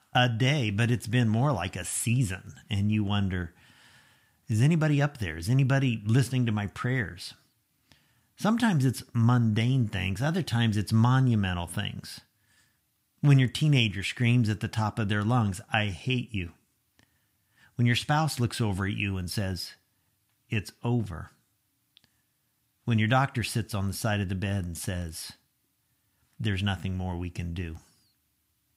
a day, but it's been more like a season. And you wonder, is anybody up there? Is anybody listening to my prayers? Sometimes it's mundane things, other times it's monumental things. When your teenager screams at the top of their lungs, I hate you. When your spouse looks over at you and says, It's over. When your doctor sits on the side of the bed and says, There's nothing more we can do.